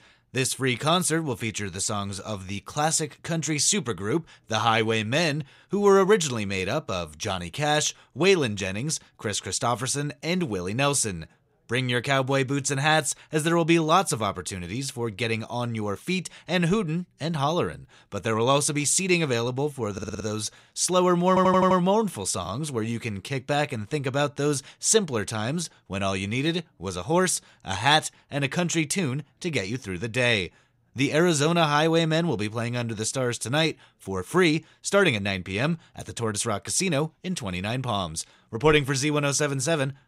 this free concert will feature the songs of the classic country supergroup the highwaymen who were originally made up of johnny cash waylon jennings chris christopherson and willie nelson bring your cowboy boots and hats as there will be lots of opportunities for getting on your feet and hootin and hollerin but there will also be seating available for those slower more mournful songs where you can kick back and think about those simpler times when all you needed was a horse a hat and a country tune to get you through the day the Arizona Highwaymen will be playing Under the Stars tonight for free, starting at 9 p.m. at the Tortoise Rock Casino in 29 Palms. Reporting for Z1077,